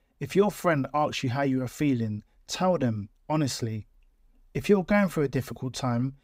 If your friend asks you how you are feeling, tell them honestly. If you're going through a difficult time,